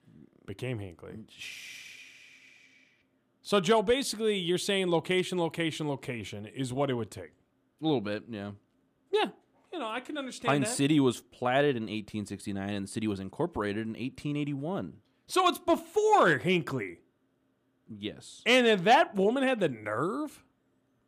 Became Hinkley. Shhh. So, Joe, basically you're saying location, location, location is what it would take. A little bit, yeah. Yeah. You know, I can understand Pine that. Pine City was platted in 1869 and the city was incorporated in 1881. So it's before Hinkley. Yes. And if that woman had the nerve